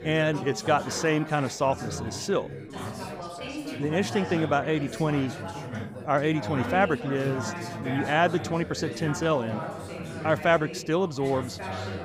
And it's got the same kind of softness as silk. The interesting thing about 80 20, our 80 20 fabric is when you add the 20% cell in, our fabric still absorbs